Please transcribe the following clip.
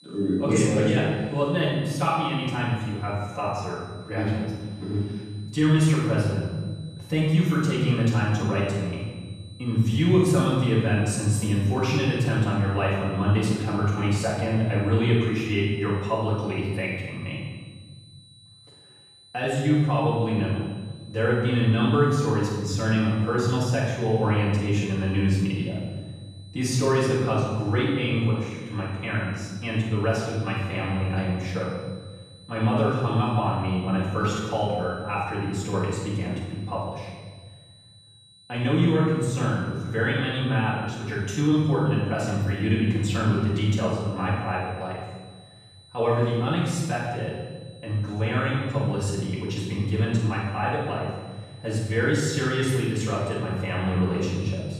okay, the uh, yeah. So? Well, and stop me anytime if you have thoughts or reactions, mm-hmm. Mm-hmm. dear Mr. President. Thank you for taking the time to write to me. In view of some of the events since the unfortunate attempt on your life on Monday, September twenty second, I really appreciate your publicly thanking me. As you probably know, there have been a number of stories concerning my personal sexual orientation in the news media. These stories have caused great anguish to my parents and to the rest of my family, I am sure. My mother hung up on me when I first called her after these stories began to be published. I know you are concerned with very many matters which are too important and pressing for you to be concerned with the details of my private life. However, the unexpected and glaring publicity which has been given to my private life has very seriously disrupted my family relationships